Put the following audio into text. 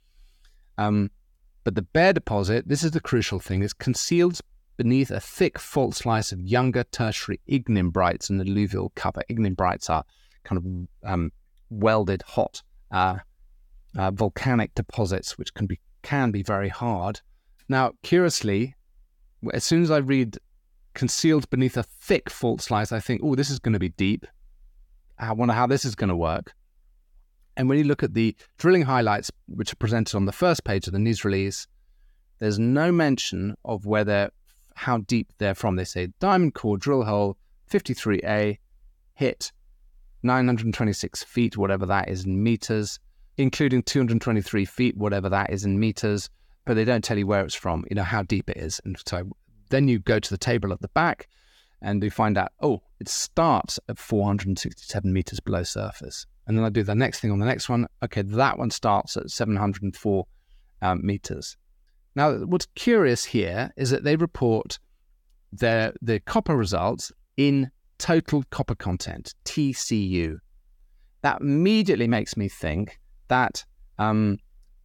Um, but the Bear deposit, this is the crucial thing, is concealed. Beneath a thick fault slice of younger tertiary ignimbrites and alluvial cover, ignimbrites are kind of um, welded, hot uh, uh, volcanic deposits which can be can be very hard. Now, curiously, as soon as I read "concealed beneath a thick fault slice," I think, "Oh, this is going to be deep. I wonder how this is going to work." And when you look at the drilling highlights, which are presented on the first page of the news release, there's no mention of whether how deep they're from. They say diamond core drill hole 53A hit 926 feet, whatever that is in meters, including 223 feet, whatever that is in meters. But they don't tell you where it's from, you know, how deep it is. And so then you go to the table at the back and you find out, oh, it starts at 467 meters below surface. And then I do the next thing on the next one. Okay, that one starts at 704 um, meters. Now what's curious here is that they report their the copper results in total copper content, TCU. That immediately makes me think that um,